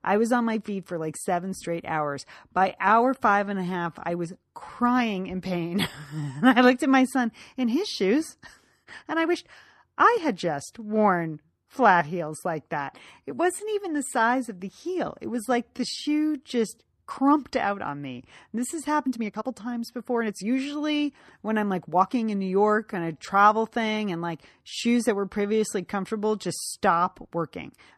I was on my feet for like seven straight hours. By hour five and a half, I was crying in pain. I looked at my son in his shoes and I wished I had just worn flat heels like that. It wasn't even the size of the heel, it was like the shoe just. Crumped out on me. This has happened to me a couple times before, and it's usually when I'm like walking in New York on a travel thing and like shoes that were previously comfortable just stop working.